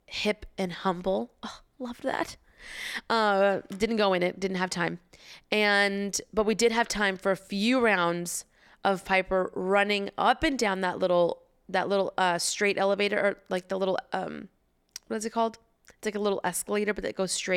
Hip and Humble. Oh, loved that. Uh, didn't go in. It didn't have time. And but we did have time for a few rounds of Piper running up and down that little that little uh, straight elevator, or like the little um, what is it called? It's like a little escalator, but that goes